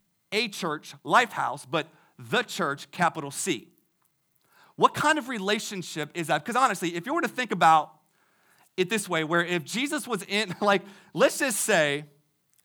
a church, life house, but the church, capital C. What kind of relationship is that? Because honestly, if you were to think about it this way, where if Jesus was in, like, let's just say,